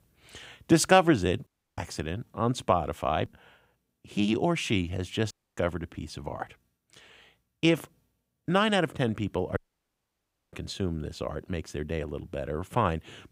discovers it accident on Spotify. He or she has just discovered a piece of art. If Nine out of ten people are consume this art, makes their day a little better. Fine,